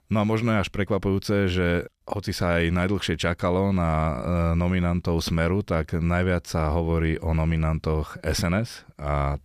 No a možno je až prekvapujúce, že hoci sa aj najdlhšie čakalo na nominantov Smeru, tak najviac sa hovorí o nominantoch SNS a